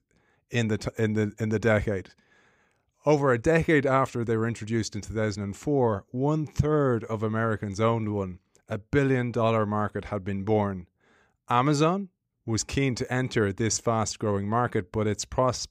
in the t- in the in the decade. Over a decade after they were introduced in 2004, one third of Americans owned one. A billion dollar market had been born. Amazon was keen to enter this fast growing market but its